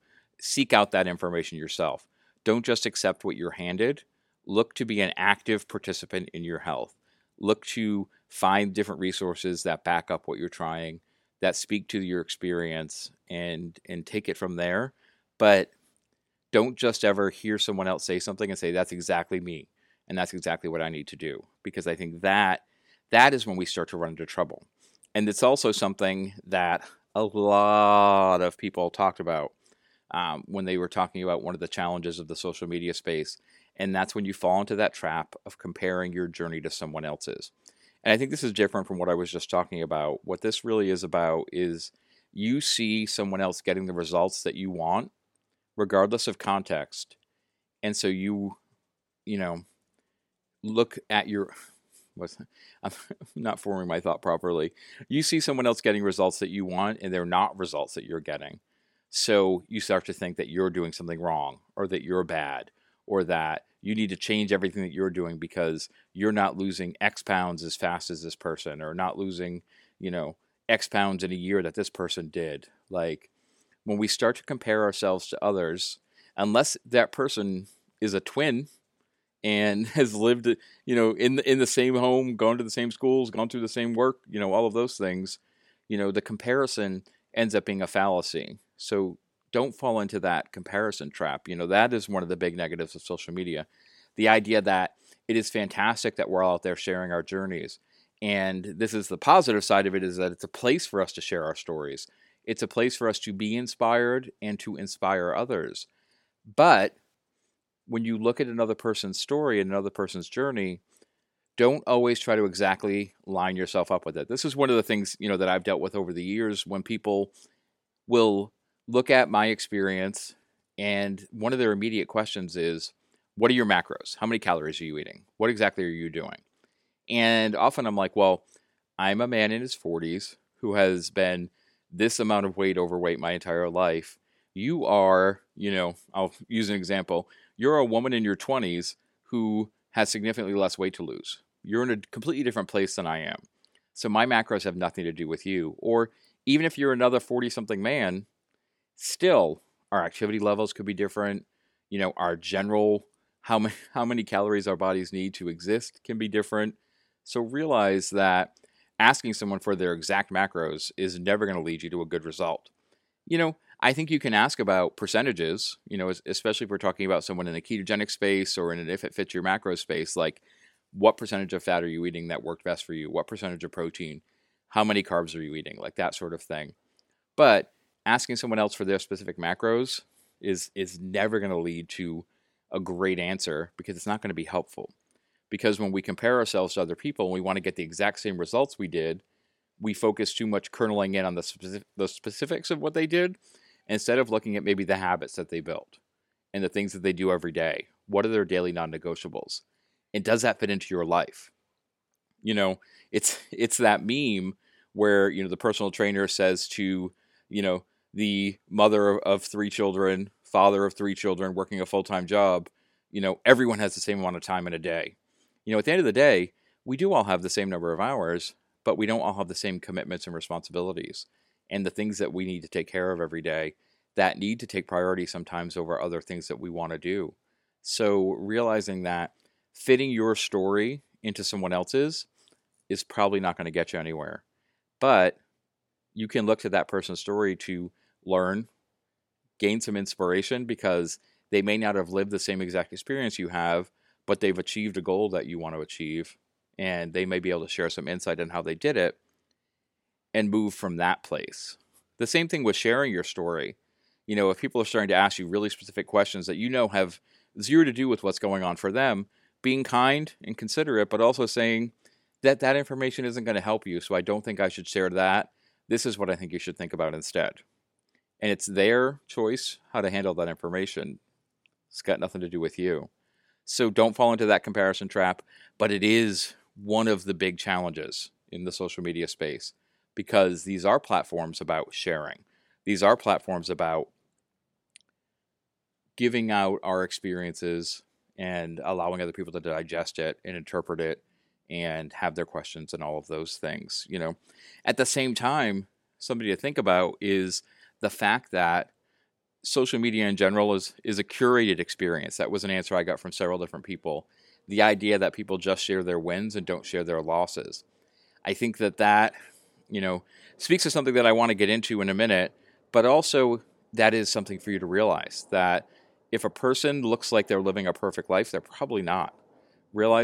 seek out that information yourself don't just accept what you're handed look to be an active participant in your health look to find different resources that back up what you're trying that speak to your experience and and take it from there but don't just ever hear someone else say something and say, that's exactly me. And that's exactly what I need to do because I think that that is when we start to run into trouble. And it's also something that a lot of people talked about um, when they were talking about one of the challenges of the social media space. and that's when you fall into that trap of comparing your journey to someone else's. And I think this is different from what I was just talking about. What this really is about is you see someone else getting the results that you want, regardless of context and so you you know look at your what's that? i'm not forming my thought properly you see someone else getting results that you want and they're not results that you're getting so you start to think that you're doing something wrong or that you're bad or that you need to change everything that you're doing because you're not losing x pounds as fast as this person or not losing you know x pounds in a year that this person did like when we start to compare ourselves to others unless that person is a twin and has lived you know in the, in the same home gone to the same schools gone through the same work you know all of those things you know the comparison ends up being a fallacy so don't fall into that comparison trap you know that is one of the big negatives of social media the idea that it is fantastic that we're all out there sharing our journeys and this is the positive side of it is that it's a place for us to share our stories it's a place for us to be inspired and to inspire others but when you look at another person's story and another person's journey don't always try to exactly line yourself up with it this is one of the things you know that i've dealt with over the years when people will look at my experience and one of their immediate questions is what are your macros how many calories are you eating what exactly are you doing and often i'm like well i'm a man in his 40s who has been this amount of weight overweight my entire life you are you know i'll use an example you're a woman in your 20s who has significantly less weight to lose you're in a completely different place than i am so my macros have nothing to do with you or even if you're another 40 something man still our activity levels could be different you know our general how many, how many calories our bodies need to exist can be different so realize that Asking someone for their exact macros is never going to lead you to a good result. You know, I think you can ask about percentages, you know, especially if we're talking about someone in a ketogenic space or in an if-it-fits-your-macro space, like what percentage of fat are you eating that worked best for you? What percentage of protein? How many carbs are you eating? Like that sort of thing. But asking someone else for their specific macros is is never going to lead to a great answer because it's not going to be helpful. Because when we compare ourselves to other people and we want to get the exact same results we did, we focus too much kerneling in on the, specific, the specifics of what they did instead of looking at maybe the habits that they built and the things that they do every day. What are their daily non-negotiables? And does that fit into your life? You know, it's, it's that meme where, you know, the personal trainer says to, you know, the mother of, of three children, father of three children working a full-time job, you know, everyone has the same amount of time in a day. You know, at the end of the day, we do all have the same number of hours, but we don't all have the same commitments and responsibilities and the things that we need to take care of every day that need to take priority sometimes over other things that we want to do. So, realizing that fitting your story into someone else's is probably not going to get you anywhere. But you can look to that person's story to learn, gain some inspiration because they may not have lived the same exact experience you have. But they've achieved a goal that you want to achieve, and they may be able to share some insight on in how they did it and move from that place. The same thing with sharing your story. You know, if people are starting to ask you really specific questions that you know have zero to do with what's going on for them, being kind and considerate, but also saying that that information isn't going to help you. So I don't think I should share that. This is what I think you should think about instead. And it's their choice how to handle that information, it's got nothing to do with you so don't fall into that comparison trap but it is one of the big challenges in the social media space because these are platforms about sharing these are platforms about giving out our experiences and allowing other people to digest it and interpret it and have their questions and all of those things you know at the same time somebody to think about is the fact that social media in general is is a curated experience that was an answer i got from several different people the idea that people just share their wins and don't share their losses i think that that you know speaks to something that i want to get into in a minute but also that is something for you to realize that if a person looks like they're living a perfect life they're probably not